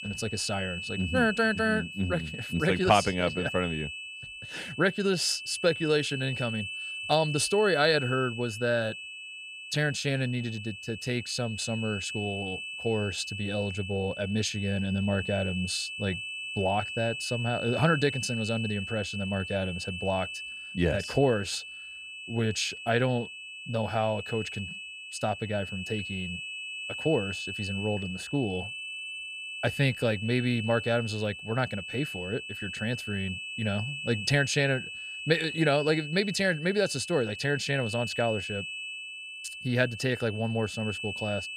and it's like a siren. It's like, mm-hmm. turn, turn. Re- mm-hmm. Reculous- it's like popping up in yeah. front of you. reckless speculation incoming. Um, The story I had heard was that Terrence Shannon needed to, to take some summer school course to be eligible at Michigan, and then Mark Adams like. Block that somehow. Hunter Dickinson was under the impression that Mark Adams had blocked yes. that course, which I don't know how a coach can stop a guy from taking a course if he's enrolled in the school. I think like maybe Mark Adams was like, "We're not going to pay for it if you're transferring." You know, like Terrence Shannon. May, you know, like maybe Terrence. Maybe that's the story. Like Terrence Shannon was on scholarship. He had to take like one more summer school class